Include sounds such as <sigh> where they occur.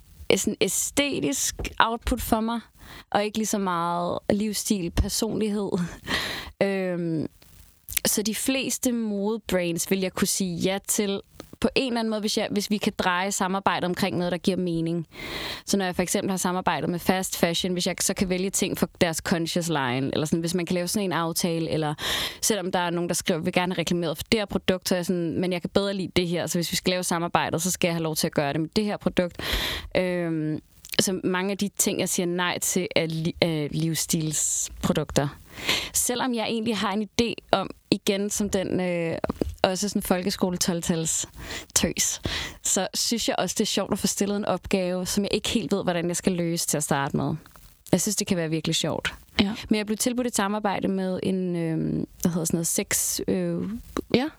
sådan æstetisk output for mig, og ikke lige så meget livsstil, personlighed. <laughs> øhm, så de fleste mode vil jeg kunne sige ja til, på en eller anden måde, hvis, jeg, hvis vi kan dreje samarbejde omkring noget, der giver mening. Så når jeg for eksempel har samarbejdet med fast fashion, hvis jeg så kan vælge ting for deres conscious line eller sådan hvis man kan lave sådan en aftale eller selvom der er nogen der skriver vi gerne reklameret for der produkter så jeg sådan, men jeg kan bedre lide det her. Så hvis vi skal lave samarbejdet, så skal jeg have lov til at gøre det med det her produkt. Øhm, så mange af de ting jeg siger nej til er livsstilsprodukter. Selvom jeg egentlig har en idé om igen som den øh, også sådan folkeskole tøs så synes jeg også, det er sjovt at få stillet en opgave, som jeg ikke helt ved, hvordan jeg skal løse til at starte med. Jeg synes, det kan være virkelig sjovt. Ja. Men jeg blev tilbudt et samarbejde med en sexudstyr